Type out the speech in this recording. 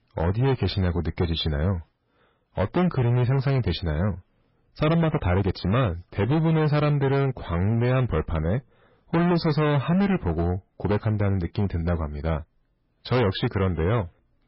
어디에 계시냐고 느껴지시나요? 어떤 그림이 상상이 되시나요? 사람마다 다르겠지만 대부분의 사람들은 광대한 벌판에 홀로 서서 하늘을 보고 고백한다는 느낌이 든다고 합니다. 저 역시 그런데요.